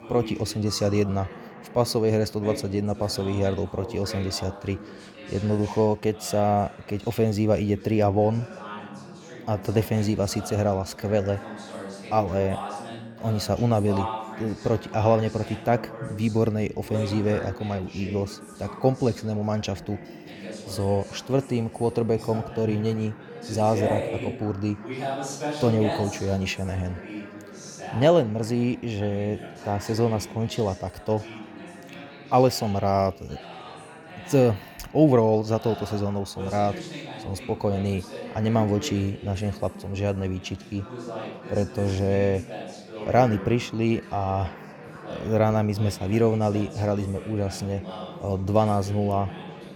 proti 81, v pasovej hre 121 pasových yardov proti 83. Jednoducho, keď, sa, keď ofenzíva ide 3 a von a tá defenzíva síce hrala skvele, ale oni sa unavili proti, a hlavne proti tak výbornej ofenzíve ako majú Eagles, k tak komplexnému manšaftu so štvrtým quarterbackom, ktorý není zázrak ako Purdy to neukoučuje ani Šenehen. Mňa len mrzí, že tá sezóna skončila takto, ale som rád, overall za touto sezónou som rád, som spokojný a nemám voči našim chlapcom žiadne výčitky, pretože rány prišli a s ránami sme sa vyrovnali, hrali sme úžasne 12-0, za